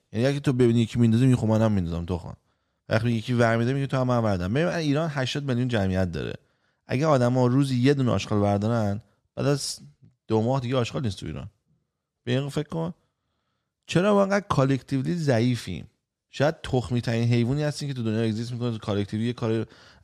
یعنی اگه تو ببینی یکی میندازه میگه منم میندازم تو خان وقتی یکی ورمیده میگه تو هم من وردم ایران 80 میلیون جمعیت داره اگه آدما روزی یه دونه آشغال بردارن بعد از دو ماه دیگه آشغال نیست تو ایران ببین فکر کن چرا واقعا کالکتیولی ضعیفیم شاید تخمی تاین تا حیوانی هستین که تو دنیا اگزیست میکنه تو کاراکتری یه کار